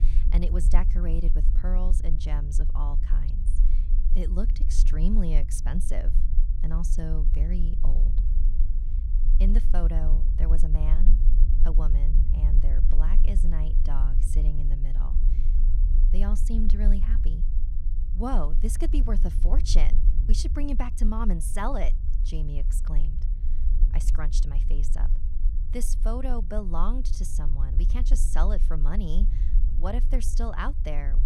and it was decorated with pearls and gems of all kinds it looked extremely expensive and also very old in the photo there was a man a woman and their black as night dog sitting in the middle. they all seemed really happy whoa this could be worth a fortune we should bring it back to mom and sell it jamie exclaimed i scrunched my face up. This photo belonged to someone. We can't just sell it for money. What if they're still out there,